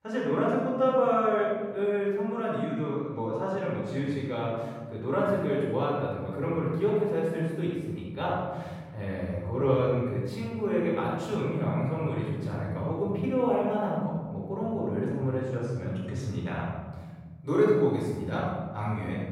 사실 노란색 꽃다발을 선물한 이유도 뭐 사실은 뭐 지은 씨가 그 노란색을 좋아한다든가 그런 거를 기억해서 했을 수도 있으니까. 에 그런 그 친구에게 맞춤형 선물이 좋지 않을까, 혹은 필요할 만한 거뭐 그런 거를 선물해 주셨으면 좋겠습니다. 노래 듣고 오겠습니다. 악뮤의